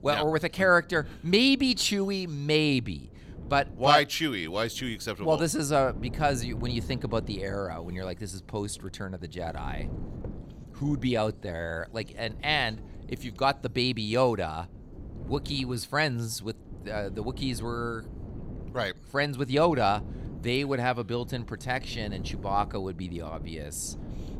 Well, yeah. or with a character maybe chewie maybe but why but, chewie why is chewie acceptable well this is a, because you, when you think about the era when you're like this is post return of the jedi who'd be out there like and, and if you've got the baby yoda Wookiee was friends with uh, the wookies were right friends with yoda they would have a built-in protection, and Chewbacca would be the obvious